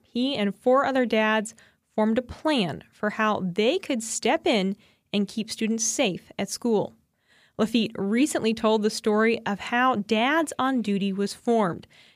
he and four other dads formed a plan for how they could step in and keep students safe at school. Lafitte recently told the story of how Dads on Duty was formed.